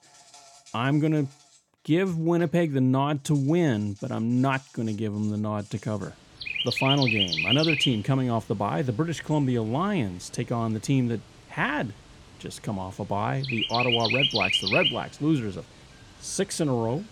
I'm going to give Winnipeg the nod to win, but I'm not going to give them the nod to cover. The final game another team coming off the bye. The British Columbia Lions take on the team that had just come off a bye, the Ottawa Red Blacks. The Red Blacks, losers of six in a row.